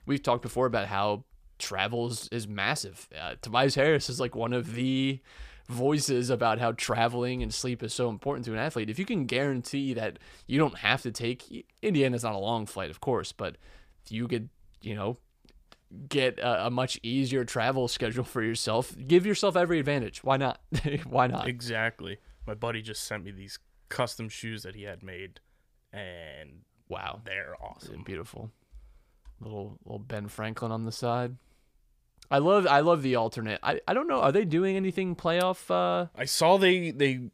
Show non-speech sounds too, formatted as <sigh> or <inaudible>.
we've talked before about how travel is massive uh, tobias harris is like one of the voices about how traveling and sleep is so important to an athlete if you can guarantee that you don't have to take indiana's not a long flight of course but if you could you know get a, a much easier travel schedule for yourself give yourself every advantage why not <laughs> why not exactly my buddy just sent me these custom shoes that he had made and wow they're awesome beautiful little little ben franklin on the side i love i love the alternate i, I don't know are they doing anything playoff uh i saw they they